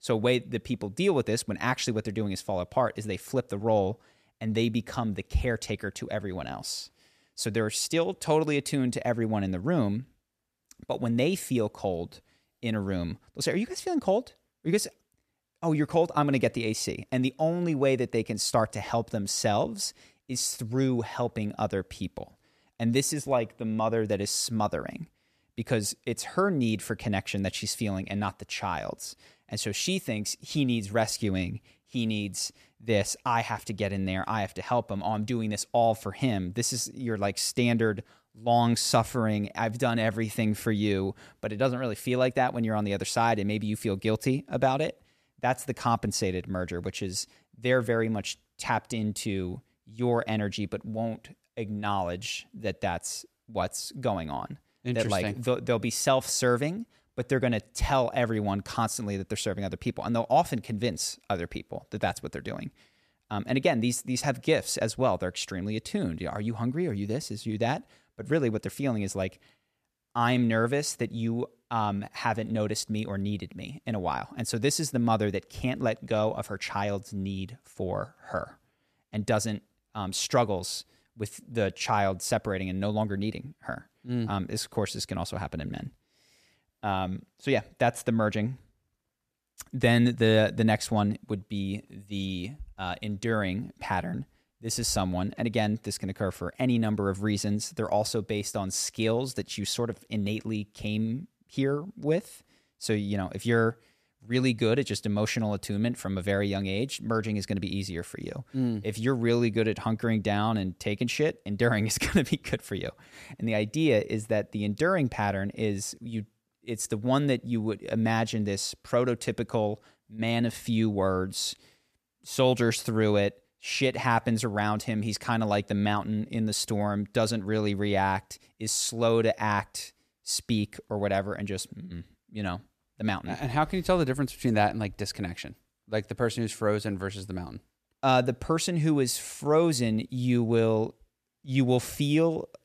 so a way that people deal with this when actually what they're doing is fall apart is they flip the role and they become the caretaker to everyone else so they're still totally attuned to everyone in the room but when they feel cold in a room they'll say are you guys feeling cold are you guys Oh, you're cold? I'm gonna get the AC. And the only way that they can start to help themselves is through helping other people. And this is like the mother that is smothering because it's her need for connection that she's feeling and not the child's. And so she thinks, he needs rescuing. He needs this. I have to get in there. I have to help him. Oh, I'm doing this all for him. This is your like standard long suffering. I've done everything for you. But it doesn't really feel like that when you're on the other side and maybe you feel guilty about it. That's the compensated merger, which is they're very much tapped into your energy, but won't acknowledge that that's what's going on. That like, they'll be self-serving, but they're going to tell everyone constantly that they're serving other people, and they'll often convince other people that that's what they're doing. Um, and again, these these have gifts as well. They're extremely attuned. Are you hungry? Are you this? Is you that? But really, what they're feeling is like, I'm nervous that you. Um, haven't noticed me or needed me in a while, and so this is the mother that can't let go of her child's need for her, and doesn't um, struggles with the child separating and no longer needing her. Mm. Um, this, of course, this can also happen in men. Um, so yeah, that's the merging. Then the the next one would be the uh, enduring pattern. This is someone, and again, this can occur for any number of reasons. They're also based on skills that you sort of innately came. Here with. So, you know, if you're really good at just emotional attunement from a very young age, merging is going to be easier for you. Mm. If you're really good at hunkering down and taking shit, enduring is going to be good for you. And the idea is that the enduring pattern is you, it's the one that you would imagine this prototypical man of few words, soldiers through it, shit happens around him. He's kind of like the mountain in the storm, doesn't really react, is slow to act speak or whatever and just you know the mountain and how can you tell the difference between that and like disconnection like the person who's frozen versus the mountain uh the person who is frozen you will you will feel